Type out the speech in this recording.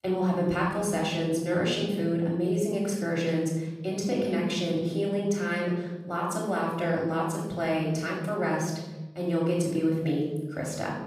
And we'll have impactful sessions, nourishing food, amazing excursions, intimate connection, healing time, lots of laughter, lots of play, time for rest. And you'll get to be with me, Krista.